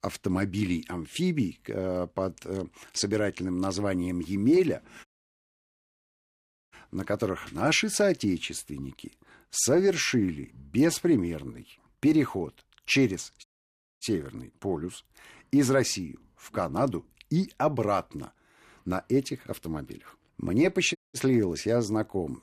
автомобилей-амфибий под собирательным названием Емеля, на которых наши соотечественники совершили беспримерный переход через Северный полюс из России в Канаду и обратно на этих автомобилях. Мне посчастливилось, я знаком